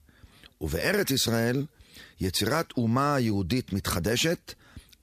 ובארץ ישראל, יצירת אומה יהודית מתחדשת